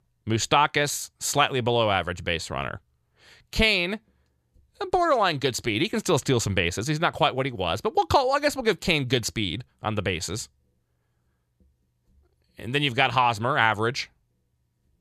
Mustakis slightly below average base runner, Kane a borderline good speed. He can still steal some bases. He's not quite what he was, but we'll call. Well, I guess we'll give Kane good speed on the bases. And then you've got Hosmer, average,